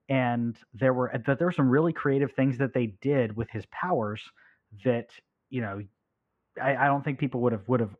and there were there were some really creative things that they did with his powers that you know I, I don't think people would have would have